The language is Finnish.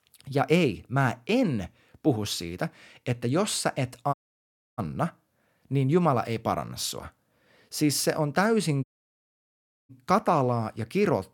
Ja ei, mä en puhu siitä, että jos sä et anna, niin Jumala ei paranna sua. Siis se on täysin katalaa ja